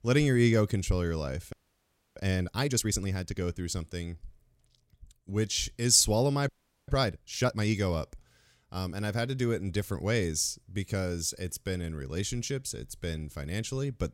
letting your ego control your life. And I just recently had to go through something, which is swallow my pride, shut my ego up. Um, and I've had to do it in different ways because it's been in relationships. it's been financially, but